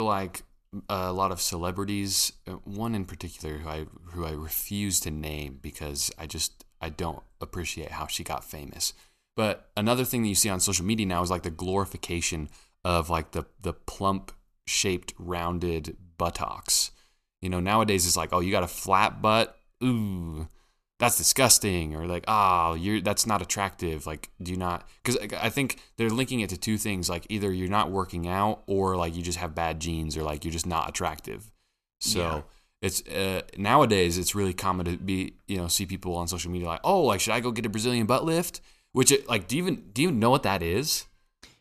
like a lot of celebrities, one in particular who I who I refuse to name because I just I don't appreciate how she got famous. But another thing that you see on social media now is like the glorification of like the the plump shaped, rounded buttocks. You know, nowadays it's like, oh, you got a flat butt, ooh that's disgusting or like, ah, oh, you're, that's not attractive. Like, do you not? Cause I think they're linking it to two things. Like either you're not working out or like you just have bad genes or like you're just not attractive. So yeah. it's, uh, nowadays it's really common to be, you know, see people on social media like, Oh, like should I go get a Brazilian butt lift? Which it, like, do you even, do you know what that is?